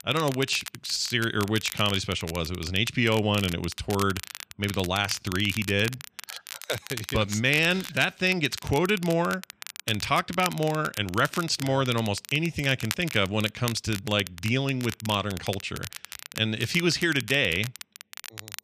i don't know which series or which comedy special it was it was an hbo one and it was toward maybe the last 3 he did yes. but man that thing gets quoted more and talked about more and referenced more than almost anything I can think of when it comes to like dealing with modern culture. And if he was here today,